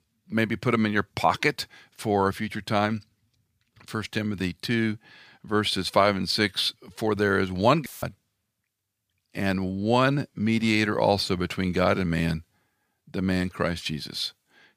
maybe put them in your pocket for a future time first timothy 2 verses 5 and 6 for there is one god and one mediator also between god and man the man christ jesus